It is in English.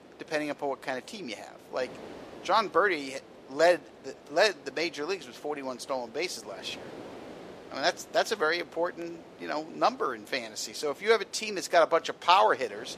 depending upon what kind of team you have. Like John Birdie led the, led the major leagues with forty one stolen bases last year. I mean that's that's a very important you know number in fantasy. So if you have a team that's got a bunch of power hitters,